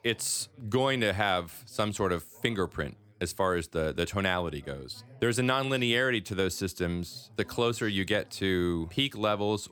it's going to have some sort of fingerprint as far as the, the tonality goes. There's a non linearity to those systems. The closer you get to peak levels